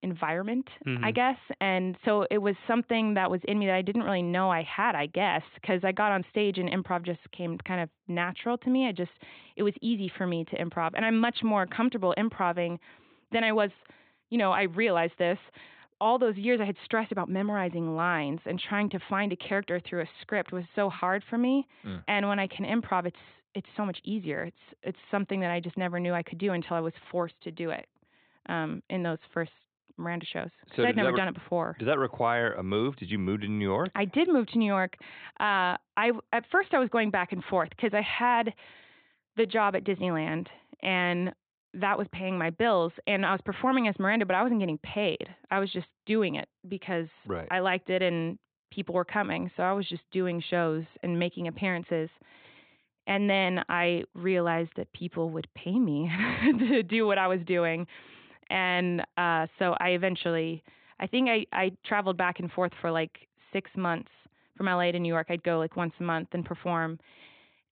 environment, mm-hmm. I guess. And so it was something that was in me that I didn't really know I had, I guess, because I got on stage and improv just came kind of natural to me. I just it was easy for me to improv. And I'm much more comfortable improving than I was, you know, I realized this. All those years I had stressed about memorizing lines and trying to find a character through a script was so hard for me. Mm. And when I can improv, it's it's so much easier. It's it's something that I just never knew I could do until I was forced to do it. Um, in those first miranda shows so i'd never re- done it before did that require a move did you move to new york i did move to new york uh, i at first i was going back and forth because i had the job at disneyland and that was paying my bills and i was performing as miranda but i wasn't getting paid i was just doing it because right. i liked it and people were coming so i was just doing shows and making appearances and then i realized that people would pay me to do what i was doing and uh, so i eventually i think I, I traveled back and forth for like six months from la to new york i'd go like once a month and perform